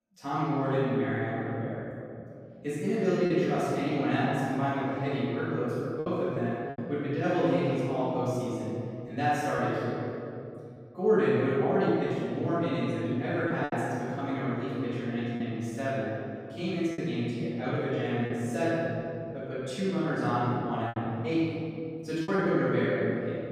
tom gordon and mariano rivera his inability to trust anyone else combined with the heavy workloads for both of them would bedevil the yankees all postseason and that started here Gordon, who had already pitched more innings than he ever had since becoming a relief pitcher in 1997, came into the game to get out of a jam in the seventh, but put two runners on with one out in the eighth. So Tori put Rivera in the game.